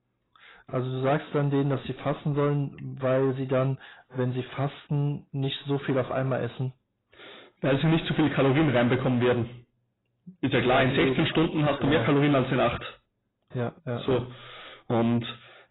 Also, du sagst dann denen, dass sie fassen sollen, weil sie dann, wenn sie fasten, nicht so viel auf einmal essen. Weil sie nicht so viele Kalorien reinbekommen werden. Ist ja klar, Nein, in 16 nee, Stunden hast genau. du mehr Kalorien als in 8. Ja, ja. So. Und